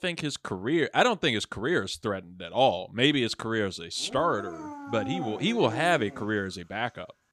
his career I don't think his career is threatened at all. Maybe his career is a starter, but he will he will have a career as a backup